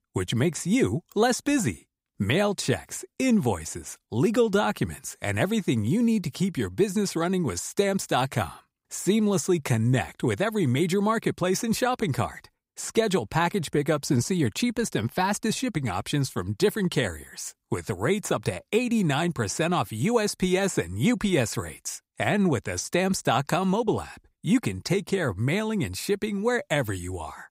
which makes you less busy. Mail checks, invoices, legal documents, and everything you need to keep your business running with stamps.com seamlessly connect with every major marketplace and shopping cart. Schedule package pickups and see your cheapest and fastest shipping options from different carriers. With rates up to 89% off USPS and UPS rates. And with the Stamps.com mobile app, you can take care of mailing and shipping wherever you are.